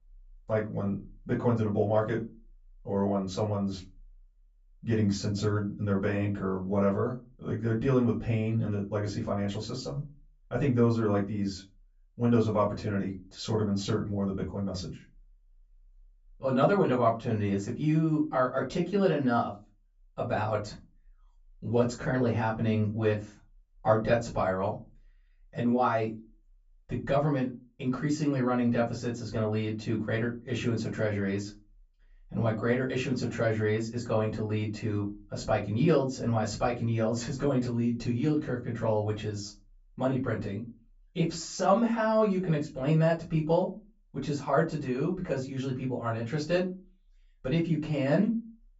like when Bitcoin's in a bull market or when someone's getting censored in their bank or whatever. like They're dealing with pain in the legacy financial system. I think those are like these windows of opportunity to sort of insert more of the Bitcoin message. Another window of opportunity is if you are articulate enough about what's currently happening with our debt spiral and why the government increasingly running deficits is going to lead to greater issuance of treasuries, and why greater issuance of treasuries is going to lead to a spike in yields, and why a spike in yields is going to lead to yield curve control, which is money printing. If somehow you can explain that to people, which is hard to do because usually people aren't interested. But if you can,